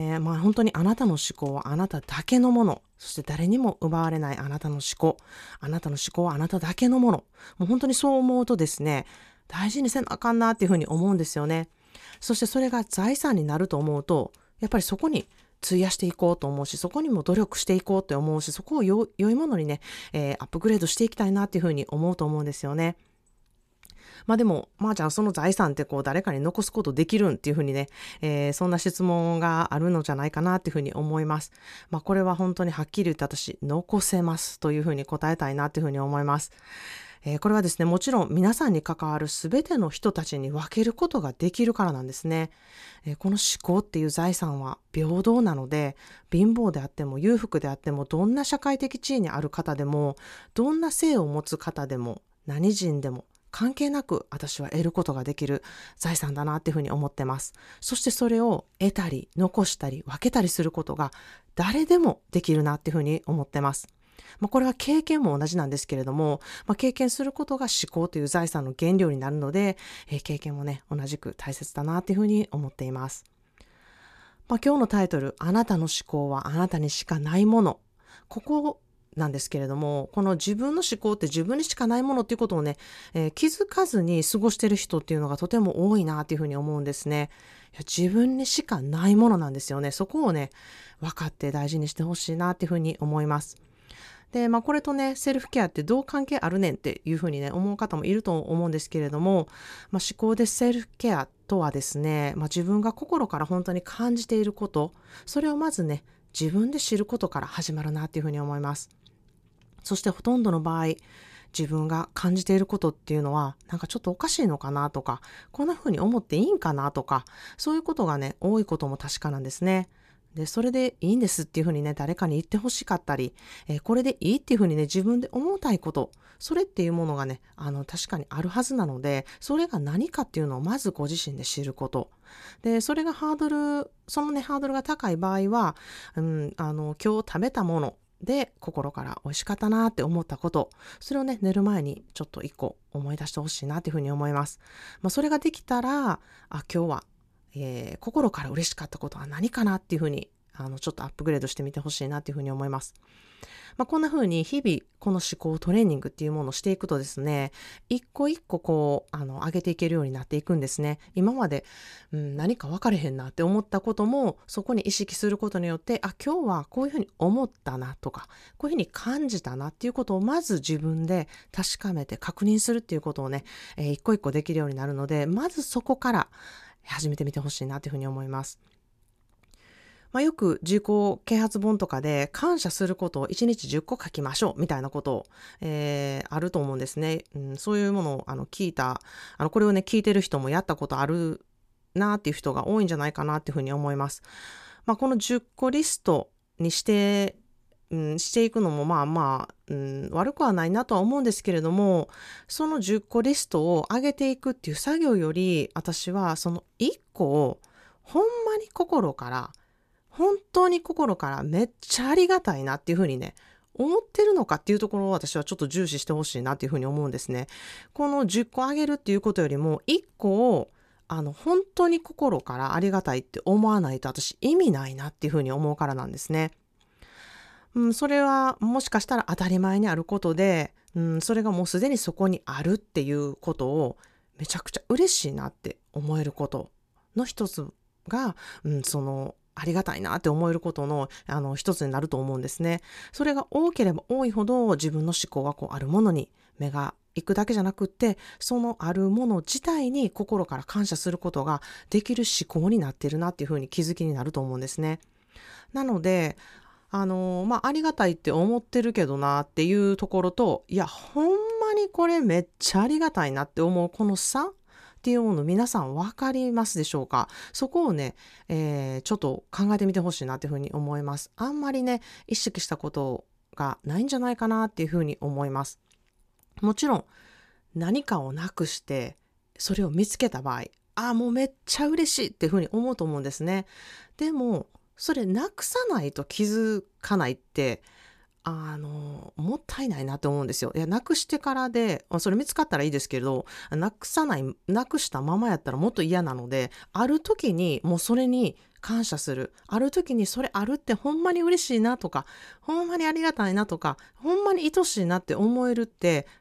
ー、まあ本当にあなたの思考はあなただけのもの。そして誰にも奪われないあなたの思考。あなたの思考はあなただけのもの。もう本当にそう思うとですね、大事にせなあかんなっていうふうに思うんですよね。そしてそれが財産になると思うと、やっぱりそこに費やしていこうと思うし、そこにも努力していこうって思うし、そこを良いものにね、えー、アップグレードしていきたいなっていうふうに思うと思うんですよね。まあでも、まあじゃあその財産ってこう誰かに残すことできるんっていうふうにね、そんな質問があるのじゃないかなっていうふうに思います。まあこれは本当にはっきり言って私、残せますというふうに答えたいなっていうふうに思います。これはですね、もちろん皆さんに関わる全ての人たちに分けることができるからなんですね。この思考っていう財産は平等なので、貧乏であっても裕福であっても、どんな社会的地位にある方でも、どんな性を持つ方でも、何人でも、関係なく私は得ることができる財産だなっていうふうに思ってます。そしてそれを得たり、残したり、分けたりすることが誰でもできるなっていうふうに思ってます。まあ、これは経験も同じなんですけれども、まあ、経験することが思考という財産の原料になるので、えー、経験もね、同じく大切だなっていうふうに思っています。まあ、今日のタイトル、あなたの思考はあなたにしかないもの。ここをなんですけれども、この自分の思考って自分にしかないものっていうことをね、えー、気づかずに過ごしてる人っていうのがとても多いなっていうふうに思うんですね。自分にしかないものなんですよね。そこをね、分かって大事にしてほしいなっていうふうに思います。で、まあこれとね、セルフケアってどう関係あるねんっていうふうにね、思う方もいると思うんですけれども、まあ思考でセルフケアとはですね、まあ自分が心から本当に感じていること、それをまずね、自分で知ることから始まるなっていうふうに思います。そしてほとんどの場合、自分が感じていることっていうのは、なんかちょっとおかしいのかなとか、こんなふうに思っていいんかなとか、そういうことがね、多いことも確かなんですね。で、それでいいんですっていうふうにね、誰かに言ってほしかったり、えー、これでいいっていうふうにね、自分で思うたいこと、それっていうものがね、あの、確かにあるはずなので、それが何かっていうのをまずご自身で知ること。で、それがハードル、そのね、ハードルが高い場合は、うん、あの、今日食べたもの、で、心から美味しかったなって思ったこと、それをね、寝る前にちょっと一個思い出してほしいなっていうふうに思います。それができたら、あ、今日は、心から嬉しかったことは何かなっていうふうに、ちょっとアップグレードしてみてほしいなっていうふうに思います。まあ、こんな風に日々この思考トレーニングっていうものをしていくとですね、一個一個こう、あの、上げていけるようになっていくんですね。今まで、何か分かれへんなって思ったことも、そこに意識することによって、あ、今日はこういう風に思ったなとか、こういう風に感じたなっていうことをまず自分で確かめて確認するっていうことをね、一個一個できるようになるので、まずそこから始めてみてほしいなという風うに思います。まあよく自己啓発本とかで感謝することを1日10個書きましょうみたいなことあると思うんですね。うん、そういうものを、あの、聞いた、あの、これをね、聞いてる人もやったことあるなっていう人が多いんじゃないかなとっていうふうに思います。まあこの10個リストにして、うん、していくのもまあまあ、うん、悪くはないなとは思うんですけれども、その10個リストを上げていくっていう作業より、私はその1個を、ほんまに心から、本当に心からめっちゃありがたいなっていうふうにね、思ってるのかっていうところを私はちょっと重視してほしいなっていうふうに思うんですね。この10個あげるっていうことよりも、1個を、あの、本当に心からありがたいって思わないと私意味ないなっていうふうに思うからなんですね。うん、それはもしかしたら当たり前にあることで、うん、それがもうすでにそこにあるっていうことをめちゃくちゃ嬉しいなって思えることの一つが、うん、その、ありがたいなって思えることの、あの、一つになると思うんですね。それが多ければ多いほど自分の思考はこうあるものに目が行くだけじゃなくて、そのあるもの自体に心から感謝することができる思考になっているなっていうふうに気づきになると思うんですね。なので、あのー、まあ、ありがたいって思ってるけどなっていうところと、いや、ほんまにこれめっちゃありがたいなって思うこのさ、っていうの皆さんかかりますでしょうかそこをね、えー、ちょっと考えてみてほしいなっていうふうに思いますあんまりね意識したことがないんじゃないかなっていうふうに思いますもちろん何かをなくしてそれを見つけた場合あもうめっちゃ嬉しいっていうふうに思うと思うんですねでもそれなくさないと気づかないってあの、もったいないなと思うんですよ。いや、なくしてからで、それ見つかったらいいですけれど、なくさない、なくしたままやったらもっと嫌なので、ある時にもうそれに感謝する。ある時にそれあるってほんまに嬉しいなとか、ほんまにありがたいなとか、ほんまに愛しいなって思えるって